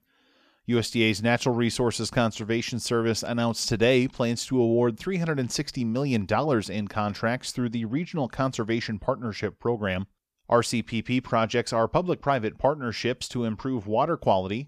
USDA's Natural Resources Conservation Service announced today plans to award $360 million in contracts through the Regional Conservation Partnership Program. RCPP projects are public private partnerships to improve water quality,